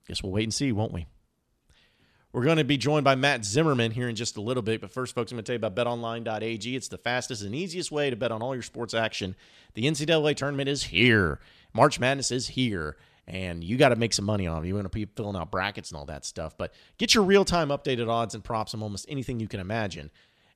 Guess we'll wait and see, won't we? We're going to be joined by Matt Zimmerman here in just a little bit. But first, folks, I'm going to tell you about betonline.ag. It's the fastest and easiest way to bet on all your sports action. The NCAA tournament is here, March Madness is here. And you got to make some money on them. You're going to be filling out brackets and all that stuff. But get your real time updated odds and props on almost anything you can imagine.